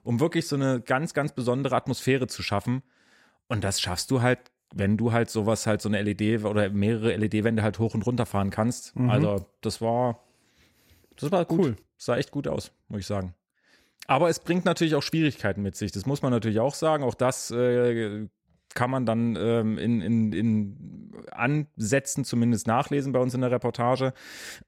um wirklich so eine ganz, ganz besondere Atmosphäre zu schaffen. Und das schaffst du halt, wenn du halt sowas, halt, so eine LED oder mehrere LED-Wände halt hoch und runter fahren kannst. Mhm. Also das war. Das war gut. cool, das sah echt gut aus, muss ich sagen. Aber es bringt natürlich auch Schwierigkeiten mit sich, das muss man natürlich auch sagen. Auch das äh, kann man dann ähm, in, in, in Ansätzen zumindest nachlesen bei uns in der Reportage,